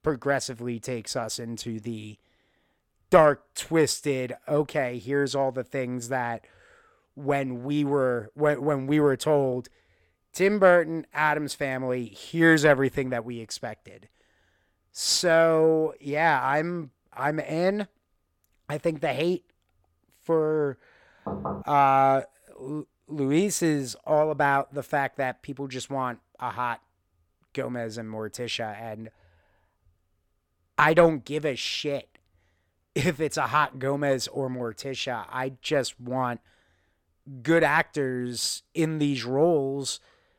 progressively takes us into the dark, twisted, okay, here's all the things that when we were when when we were told Tim Burton, Adams family, here's everything that we expected. So yeah, I'm I'm in. I think the hate for uh Luis is all about the fact that people just want a hot Gomez and Morticia. And I don't give a shit if it's a hot Gomez or Morticia. I just want good actors in these roles